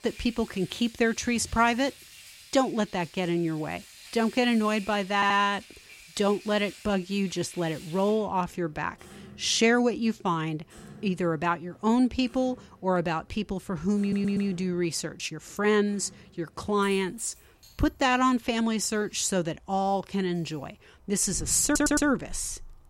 that people can keep their trees private, don't let that get in your way. Don't get annoyed by that. Don't let it bug you. Just let it roll off your back. Share what you find. Either about your own people or about people for whom you do research, your friends, your clients. Put that on Family Search so that all can enjoy. This is a service,